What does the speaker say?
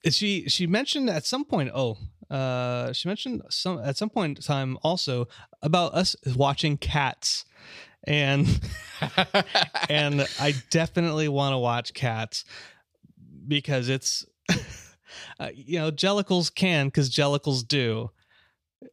uh, she she mentioned at some point. Oh uh she mentioned some at some point in time also about us watching cats and and i definitely want to watch cats because it's uh, you know jellicles can because jellicles do